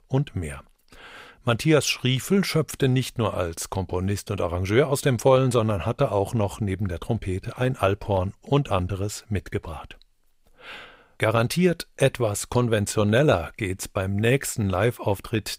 und mehr. Matthias Schriefel schöpfte nicht nur als Komponist und Arrangeur aus dem Vollen, sondern hatte auch noch neben der Trompete ein Alphorn und anderes mitgebracht. Garantiert etwas konventioneller geht's beim nächsten Live-Auftritt